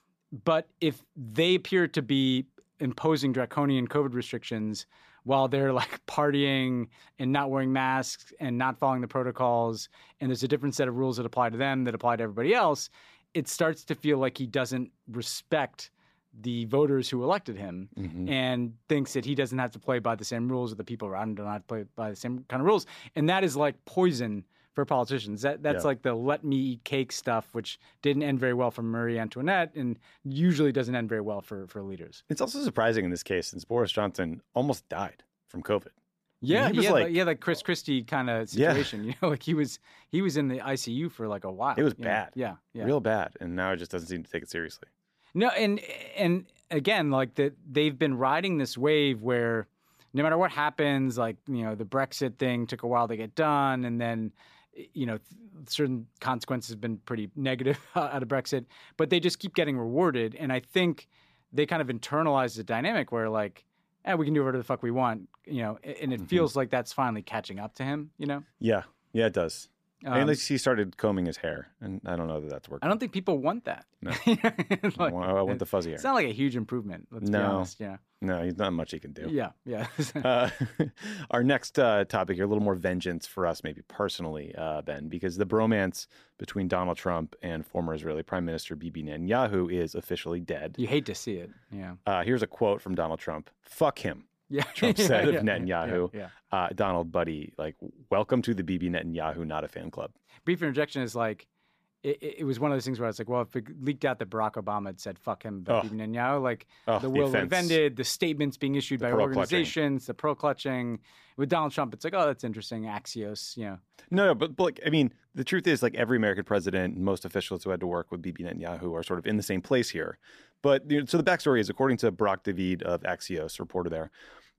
But if they appear to be imposing draconian COVID restrictions while they're like partying and not wearing masks and not following the protocols, and there's a different set of rules that apply to them that apply to everybody else, it starts to feel like he doesn't respect the voters who elected him mm-hmm. and thinks that he doesn't have to play by the same rules or the people around him do not play by the same kind of rules. And that is like poison. For politicians, that that's yep. like the let me eat cake stuff, which didn't end very well for Marie Antoinette, and usually doesn't end very well for, for leaders. It's also surprising in this case since Boris Johnson almost died from COVID. Yeah, he was yeah, like, yeah, like Chris Christie kind of situation. Yeah. you know, like he was he was in the ICU for like a while. It was bad. Yeah, yeah, real bad. And now it just doesn't seem to take it seriously. No, and and again, like that they've been riding this wave where no matter what happens, like you know the Brexit thing took a while to get done, and then. You know, certain consequences have been pretty negative out of Brexit, but they just keep getting rewarded. And I think they kind of internalize the dynamic where, like, eh, we can do whatever the fuck we want, you know, and it mm-hmm. feels like that's finally catching up to him, you know? Yeah. Yeah, it does. Um, and at least he started combing his hair. And I don't know that that's working. I don't think people want that. No. like, I, want, I want the fuzzy hair. It's air. not like a huge improvement, let's no. be honest. Yeah. No, he's not much he can do. Yeah. Yeah. Uh, Our next uh, topic here, a little more vengeance for us, maybe personally, uh, Ben, because the bromance between Donald Trump and former Israeli Prime Minister Bibi Netanyahu is officially dead. You hate to see it. Yeah. Uh, Here's a quote from Donald Trump Fuck him. Yeah. Trump said of Netanyahu. Yeah. yeah, yeah. Uh, Donald, buddy, like, welcome to the Bibi Netanyahu, not a fan club. Brief interjection is like, it, it, it was one of those things where I was like, well, if it leaked out that Barack Obama had said fuck him about oh, Netanyahu, like oh, the will was the statements being issued the by pearl organizations, clutching. the pro clutching. With Donald Trump, it's like, oh, that's interesting, Axios. you know. No, no but, but like, I mean, the truth is, like every American president, most officials who had to work with Bibi Netanyahu are sort of in the same place here. But you know, so the backstory is according to Barack David of Axios, reporter there,